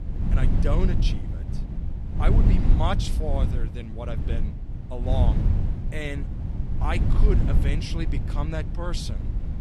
and I don't achieve it, I would be much farther than what I've been along, and I could eventually become that person